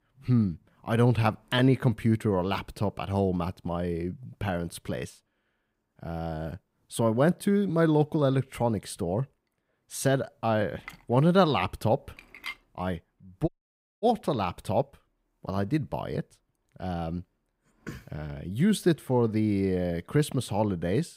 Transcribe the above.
"Hmm, I don't have any computer or laptop at home at my parents' place." Uh, so I went to my local electronics store, said I wanted a laptop, I bought a laptop. Well, I did buy it, um, uh, used it for the uh, Christmas holidays.